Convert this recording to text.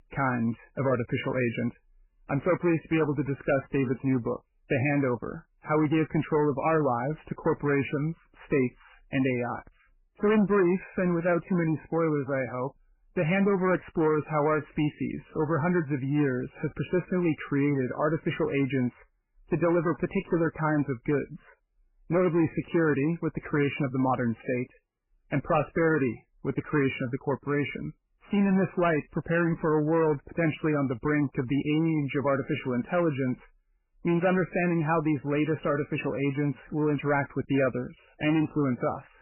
kind of artificial agent, I'm so pleased to be able to discuss David's new book, The Handover How We Gave Control of Our Lives to Corporations, States, and AIs. So, in brief, and without too many spoilers, I hope, The Handover explores how our species, over hundreds of years, has persistently created artificial agents to deliver particular kinds of goods. Notably, security with the creation of the modern state, and prosperity with the creation of the corporation. Seen in this light, preparing for a world potentially on the brink of the age of artificial intelligence means understanding how these latest artificial agents will interact with the others and influence us.